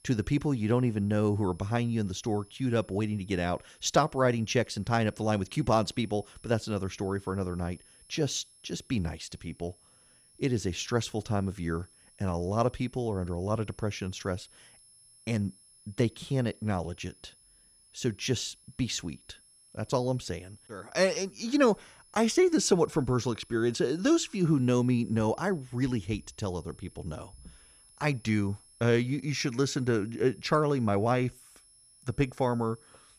to the people you don't even know who are behind you in the store queued up waiting to get out stop writing checks and tying up the line with coupons people but that's another story for another night just just be nice to people it is a stressful time of year and a lot of people are under a lot of depression and stress and they can't acknowledge it so just be sweet that's all i'm saying and, and you know I say this somewhat from personal experience. Those of you who know me know I really hate to tell other people no. I do. Uh, you, you should listen to Charlie, my wife, the pig farmer.